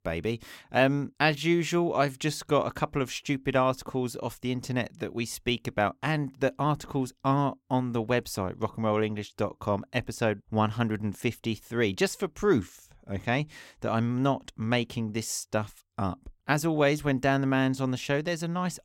baby. Um, as usual, I've just got a couple of stupid articles off the internet that we speak about, and the articles are on the website, rockandrollenglish.com, episode 153, just for proof, okay, that I'm not making this stuff up. As always, when Dan the man's on the show, there's a nice